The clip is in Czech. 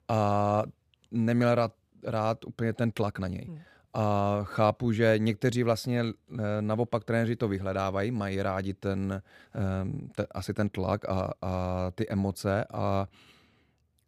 a neměl rád, rád úplně ten tlak na něj. A chápu, že někteří vlastně uh, naopak trenéři to vyhledávají, mají rádi ten, uh, t- asi ten tlak a, a ty emoce a.